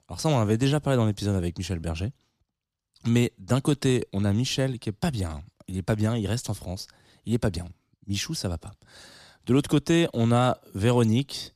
Alors ça, on avait déjà parlé dans l'épisode avec Michel Berger. Mais d'un côté, on a Michel qui est pas bien. Il est pas bien. Il reste en France. Il est pas bien. Michou, ça va pas. De l'autre côté, on a Véronique,